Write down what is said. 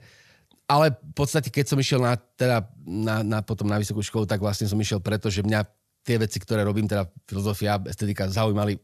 Ale v podstate, keď som išiel na, teda na, na, potom na vysokú školu, tak vlastne som išiel preto, že mňa tie veci, ktoré robím, teda filozofia estetika, zaujímali